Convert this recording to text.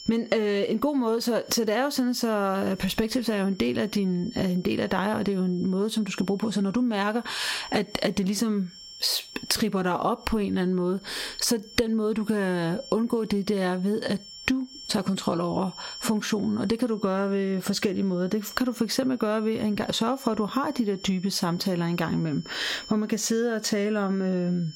Men øh, en god måde, så, så det er jo sådan, så perspektivet er jo en del af din, er en del af dig, og det er jo en måde, som du skal bruge på. Så når du mærker, at, at det ligesom tripper dig op på en eller anden måde, så den måde, du kan undgå det, det er ved, at du tager kontrol over funktionen, og det kan du gøre ved forskellige måder, det kan du for eksempel gøre ved at en gang sørge for, at du har de der dybe samtaler en gang imellem, hvor man kan sidde og tale om,